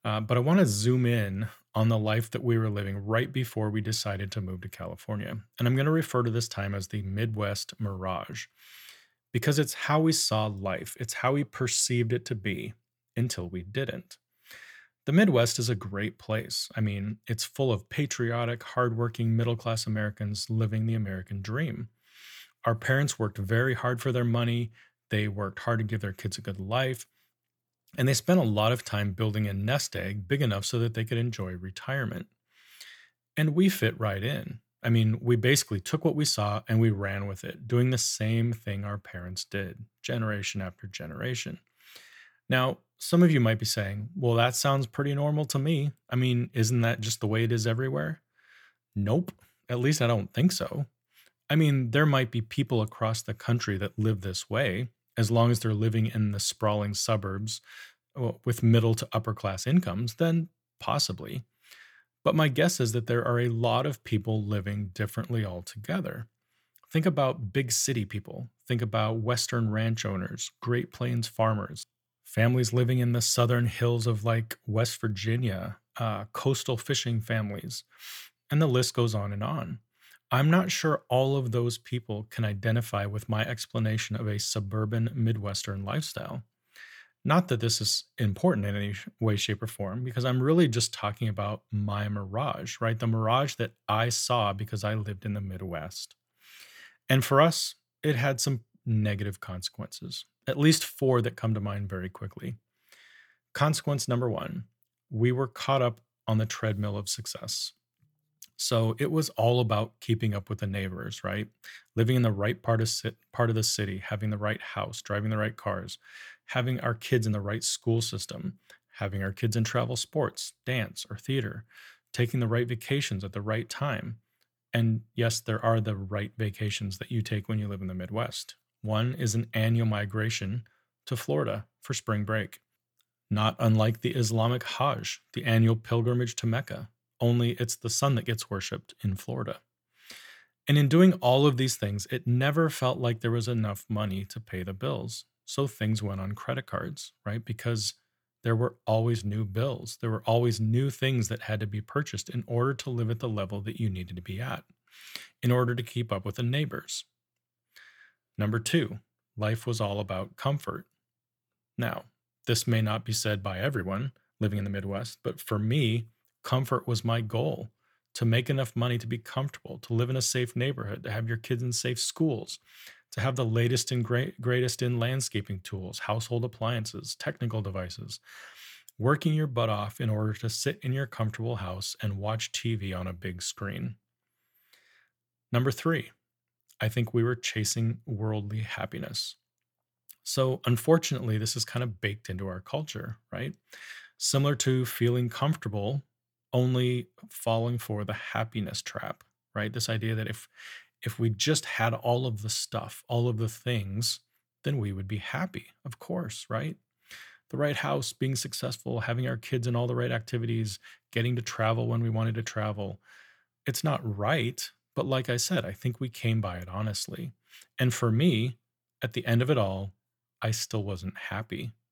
Uh, but I want to zoom in on the life that we were living right before we decided to move to California. And I'm going to refer to this time as the Midwest Mirage. Because it's how we saw life. It's how we perceived it to be until we didn't. The Midwest is a great place. I mean, it's full of patriotic, hardworking, middle class Americans living the American dream. Our parents worked very hard for their money, they worked hard to give their kids a good life, and they spent a lot of time building a nest egg big enough so that they could enjoy retirement. And we fit right in. I mean, we basically took what we saw and we ran with it, doing the same thing our parents did, generation after generation. Now, some of you might be saying, well, that sounds pretty normal to me. I mean, isn't that just the way it is everywhere? Nope. At least I don't think so. I mean, there might be people across the country that live this way. As long as they're living in the sprawling suburbs with middle to upper class incomes, then possibly. But my guess is that there are a lot of people living differently altogether. Think about big city people. Think about Western ranch owners, Great Plains farmers, families living in the southern hills of like West Virginia, uh, coastal fishing families, and the list goes on and on. I'm not sure all of those people can identify with my explanation of a suburban Midwestern lifestyle. Not that this is important in any way, shape, or form, because I'm really just talking about my mirage, right? The mirage that I saw because I lived in the Midwest. And for us, it had some negative consequences, at least four that come to mind very quickly. Consequence number one we were caught up on the treadmill of success. So, it was all about keeping up with the neighbors, right? Living in the right part of, part of the city, having the right house, driving the right cars, having our kids in the right school system, having our kids in travel sports, dance, or theater, taking the right vacations at the right time. And yes, there are the right vacations that you take when you live in the Midwest. One is an annual migration to Florida for spring break, not unlike the Islamic Hajj, the annual pilgrimage to Mecca. Only it's the sun that gets worshiped in Florida. And in doing all of these things, it never felt like there was enough money to pay the bills. So things went on credit cards, right? Because there were always new bills. There were always new things that had to be purchased in order to live at the level that you needed to be at, in order to keep up with the neighbors. Number two, life was all about comfort. Now, this may not be said by everyone living in the Midwest, but for me, Comfort was my goal to make enough money to be comfortable, to live in a safe neighborhood, to have your kids in safe schools, to have the latest and great greatest in landscaping tools, household appliances, technical devices, working your butt off in order to sit in your comfortable house and watch TV on a big screen. Number three, I think we were chasing worldly happiness. So, unfortunately, this is kind of baked into our culture, right? Similar to feeling comfortable only falling for the happiness trap, right? This idea that if if we just had all of the stuff, all of the things, then we would be happy. Of course, right? The right house, being successful, having our kids and all the right activities, getting to travel when we wanted to travel. It's not right, but like I said, I think we came by it honestly. And for me, at the end of it all, I still wasn't happy.